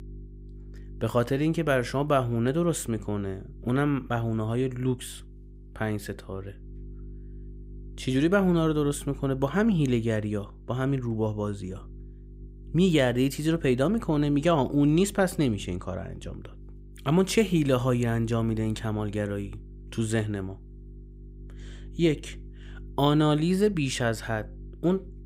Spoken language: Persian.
به خاطر اینکه برای شما بهونه درست میکنه اونم بهونه های لوکس پنج ستاره چجوری بهونه رو درست میکنه با همین گریا با همین روباه بازی ها میگرده یه چیزی رو پیدا میکنه میگه آقا اون نیست پس نمیشه این کار رو انجام داد اما چه حیله هایی انجام میده این کمالگرایی تو ذهن ما یک آنالیز بیش از حد اون